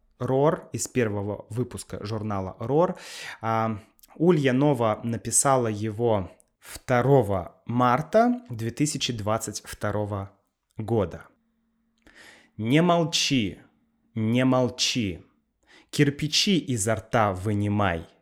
Рор, из первого выпуска журнала Рор. А Улья Нова написала его 2 марта 2022 года. Не молчи, не молчи, кирпичи изо рта вынимай,